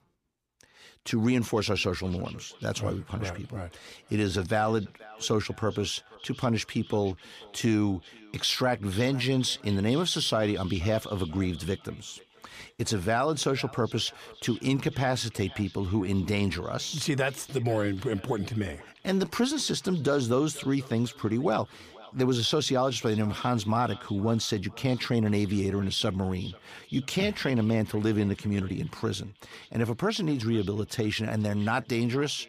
to reinforce our social norms that's why right, we punish right, people right. it is a valid social purpose to punish people to extract vengeance in the name of society on behalf of aggrieved victims it's a valid social purpose to incapacitate people who endanger us you see that's the more important to me and the prison system does those three things pretty well there was a sociologist by the name of hans Matic who once said you can't train an aviator in a submarine you can't train a man to live in the community in prison and if a person needs rehabilitation and they're not dangerous